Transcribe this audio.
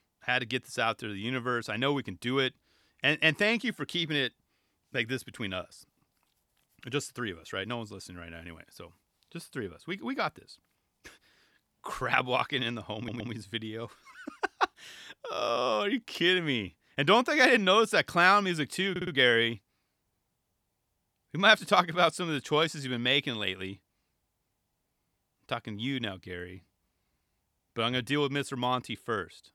I had to get this out there to the universe. I know we can do it. And and thank you for keeping it. Like this between us. Just the three of us, right? No one's listening right now anyway. So just the three of us. We, we got this crab walking in the homies video. oh, are you kidding me? And don't think I didn't notice that clown music too, Gary. We might have to talk about some of the choices you've been making lately. I'm talking to you now, Gary. But I'm going to deal with Mr. Monty first,